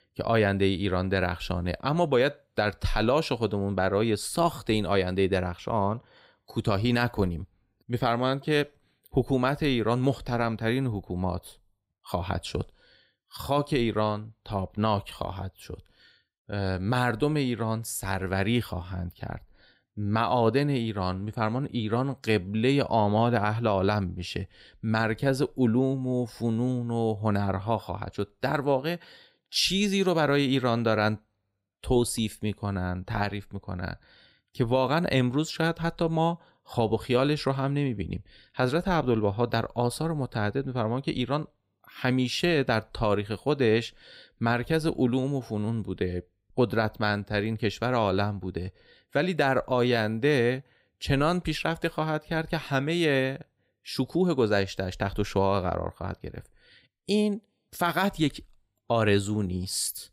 که آینده ای ایران درخشانه اما باید در تلاش خودمون برای ساخت این آینده درخشان کوتاهی نکنیم میفرمایند که حکومت ایران محترمترین حکومات خواهد شد خاک ایران تابناک خواهد شد مردم ایران سروری خواهند کرد معادن ایران میفرمان ایران قبله آماد اهل عالم میشه مرکز علوم و فنون و هنرها خواهد شد در واقع چیزی رو برای ایران دارن توصیف میکنن تعریف میکنن که واقعا امروز شاید حتی ما خواب و خیالش رو هم نمیبینیم حضرت عبدالبها در آثار متعدد میفرمان که ایران همیشه در تاریخ خودش مرکز علوم و فنون بوده قدرتمندترین کشور عالم بوده ولی در آینده چنان پیشرفته خواهد کرد که همه شکوه گذشتش تحت و شعاع قرار خواهد گرفت این فقط یک آرزو نیست